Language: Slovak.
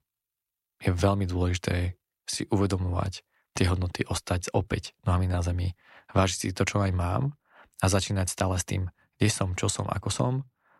je veľmi dôležité si uvedomovať tie hodnoty, ostať opäť nohami na zemi, vážiť si to, čo aj mám a začínať stále s tým, kde som, čo som, ako som